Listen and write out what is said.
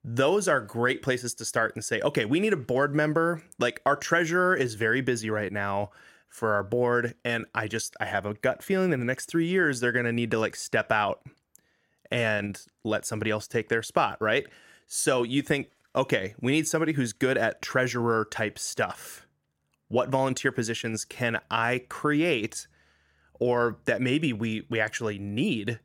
Those are great places to start and say, okay, we need a board member. Like our treasurer is very busy right now for our board. And I just, I have a gut feeling in the next three years, they're going to need to like step out and let somebody else take their spot. Right. So you think, okay, we need somebody who's good at treasurer type stuff. What volunteer positions can I create or that maybe we we actually need